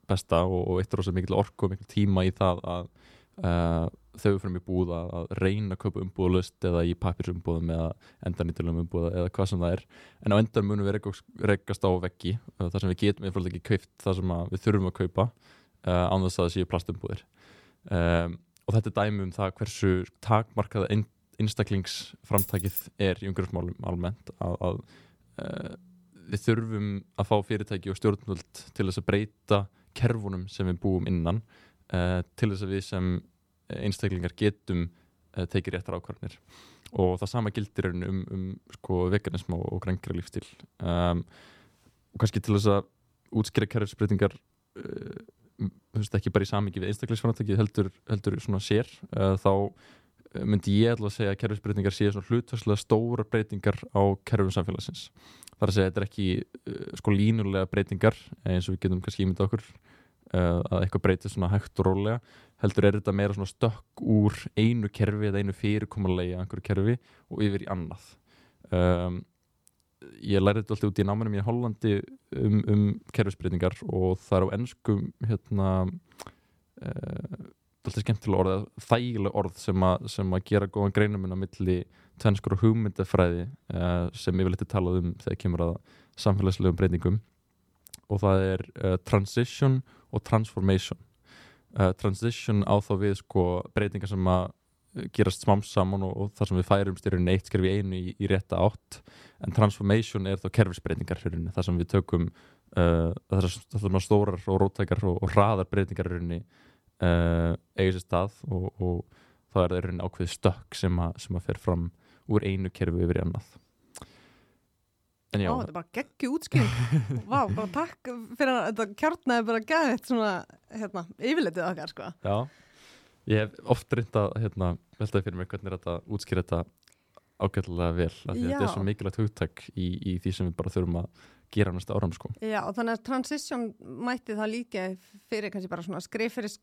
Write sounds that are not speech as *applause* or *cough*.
besta og eitt rosa mikil orku og mikil tíma í það að Uh, þau erum fram í búða að reyna að kaupa umbúðalust eða í pæpilsumbúðum eða endarnýtjulegum umbúða eða hvað sem það er en á endar munum við reykast á að vekki uh, það sem við getum í frálega ekki kaupt það sem við þurfum að kaupa uh, ánþví að það séu plastumbúðir uh, og þetta dæmum um það hversu takmarkaða einstaklingsframtækið inn, er í umhverfum almennt að, að uh, við þurfum að fá fyrirtæki og stjórnvöld til þess að breyta ker Uh, til þess að við sem einstaklingar getum uh, tekið réttar ákvarnir og það sama gildir um, um, um sko, veganism og, og grengra lífstíl um, og kannski til þess að útskriða kerfisbreytingar uh, ekki bara í samingi við einstaklingsfannatækið heldur í svona sér uh, þá myndi ég alltaf segja að kerfisbreytingar sé hlutværslega stóra breytingar á kerfinsamfélagsins þar að segja að þetta er ekki uh, sko, línulega breytingar eins og við getum kannski ímynda okkur að eitthvað breytir svona hægt og rólega heldur er þetta meira svona stökk úr einu kerfi eða einu fyrirkomulegi að einhverju kerfi og yfir í annað um, ég læri þetta alltaf út í námanum ég í Hollandi um, um kerfisbreytingar og það er á ennskum hérna, e, alltaf skemmtilega orð þægilega orð sem að gera góðan greinum inn á milli tvennskara hugmyndafræði e, sem ég vel eitthvað talað um þegar ég kemur að samfélagslega breytingum og það er uh, Transition og Transformation. Uh, transition á þá við sko breytingar sem að gera smams saman og, og það sem við færumst í raun 1, sker við einu í, í rétta 8, en Transformation er þá kerfisbreytingar hérinu, það sem við tökum, uh, það er svona stórar og rótækar og, og raðar breytingar hérinu uh, eiginlega stað og, og þá er það hérinu ákveðið stökk sem að, sem að fer fram úr einu kerfi yfir í annað. Já, Ó, þetta er bara geggju útskip *laughs* Vá, það var takk fyrir að kjartnaði bara gæði eitt svona hérna, yfirlitið okkar sko Já, ég hef oft reynda hérna, veltaði fyrir mig hvernig þetta útskip er þetta, þetta ágæðilega vel Af því já. að þetta er svona mikilvægt húttak í, í því sem við bara þurfum að gera næsta áram sko. Já, og þannig að transition mæti það líka fyrir kannski bara svona skrif fyrir